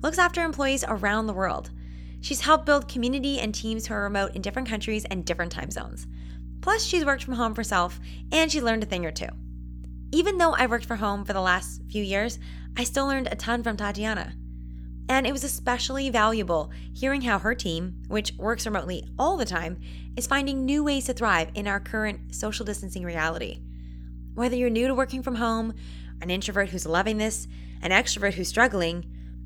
looks after employees around the world. She's helped build community and teams who are remote in different countries and different time zones. Plus, she's worked from home herself and she learned a thing or two. Even though I've worked from home for the last few years, I still learned a ton from Tatiana. And it was especially valuable hearing how her team, which works remotely all the time, is finding new ways to thrive in our current social distancing reality. Whether you're new to working from home, an introvert who's loving this, an extrovert who's struggling,